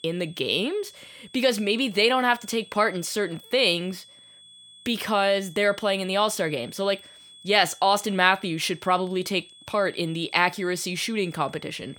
in the games because maybe they don't have to take part in certain things because they're playing in the All Star game. So, like, yes, Austin Matthews should probably take part in the accuracy shooting competition.